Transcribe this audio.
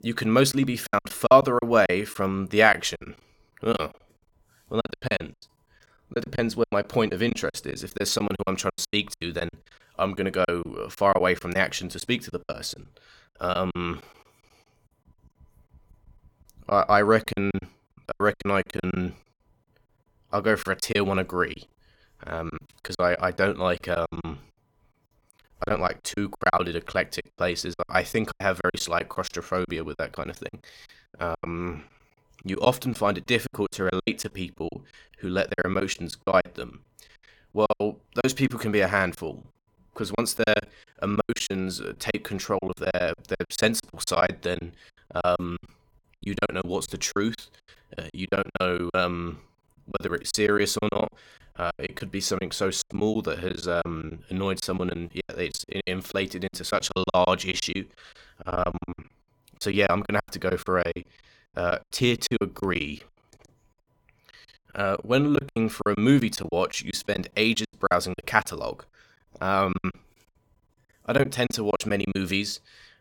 you can mostly be found farther away from the action. Huh. Well, that depends. That depends where my point of interest is. If there's someone who I'm trying to speak to, then I'm going to go far away from the action to speak to the person. Um, I, I reckon. I reckon I can. I'll go for a tier one agree, because um, I, I don't like um. I don't like too crowded eclectic places. I, I think I have very slight claustrophobia with that kind of thing. Um, you often find it difficult to relate to people. Who let their emotions guide them. Well, those people can be a handful because once their emotions take control of their, their sensible side, then um, you don't know what's the truth. Uh, you don't know um, whether it's serious or not. Uh, it could be something so small that has um, annoyed someone and yet it's inflated into such a large issue. Um, so, yeah, I'm going to have to go for a uh, tier two agree. Uh, when looking for a movie to watch, you spend ages browsing the catalog. Um, I don't tend to watch many movies.